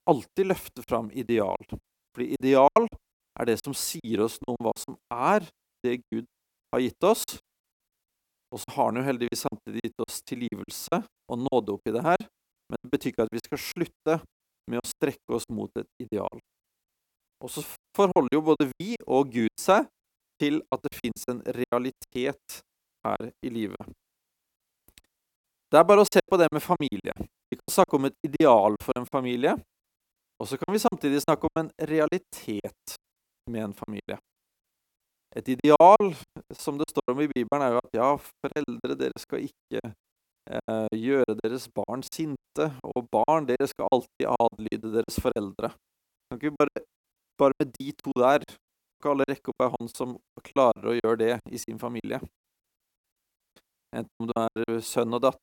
alltid løfte fram ideal, Fordi ideal er det som sier oss noe om hva som er det Gud har gitt oss. Og så har han jo heldigvis samtidig gitt oss tilgivelse og nåde oppi det her, men det betyr ikke at vi skal slutte med å strekke oss mot et ideal. Og så forholder jo både vi og Gud seg til at det fins en realitet her i livet. Det er bare å se på det med familie. Vi kan snakke om et ideal for en familie, og så kan vi samtidig snakke om en realitet med en familie. Et ideal som det står om i Bibelen, er jo at 'ja, foreldre, dere skal ikke eh, gjøre deres barn sinte', og 'barn, dere skal alltid adlyde deres foreldre'. Kan ikke bare, bare med de to der, kan ikke alle rekke opp ei hånd som klarer å gjøre det i sin familie? Enten om du er sønn og